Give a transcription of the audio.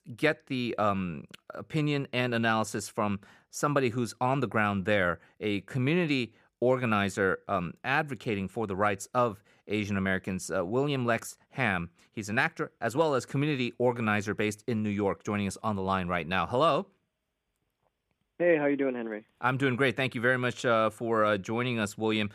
get the um, opinion and analysis from somebody who's on the ground there, a community organizer um, advocating for the rights of asian americans uh, william lex ham he's an actor as well as community organizer based in new york joining us on the line right now hello hey how you doing henry i'm doing great thank you very much uh, for uh, joining us william